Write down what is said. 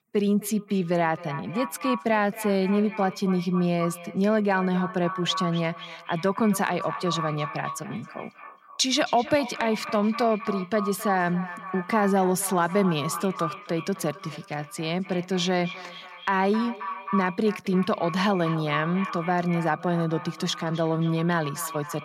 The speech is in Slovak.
princípy vrátania detskej práce, nevyplatených miest, nelegálneho prepušťania a dokonca aj obťažovania pracovníkov. Čiže opäť aj v tomto prípade sa ukázalo slabé miesto tejto certifikácie, pretože aj napriek týmto odhaleniam továrne zapojené do týchto škandálov nemali svoj